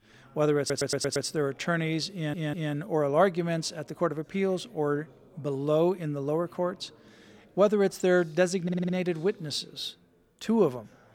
whether it's their attorneys in oral arguments at the Court of Appeals or below in the lower courts, whether it's their designated witnesses, two of them,